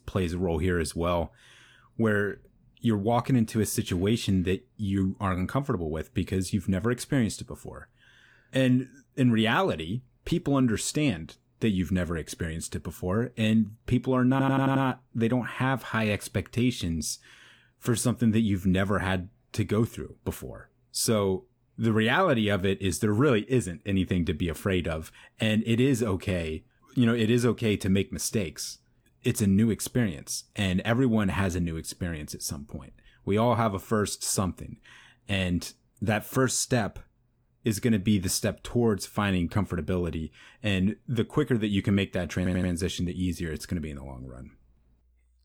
plays a role here as well, where you're walking into a situation that you are uncomfortable with because you've never experienced it before. And in reality, people understand that you've never experienced it before, and people are not, they don't have high expectations for something that you've never had to go through before. So, the reality of it is there really isn't anything to be afraid of. And it is okay. You know, it is okay to make mistakes. It's a new experience. And everyone has a new experience at some point. We all have a first something. And that first step is going to be the step towards finding comfortability. And the quicker that you can make that transition, the easier it's going to be in the long run.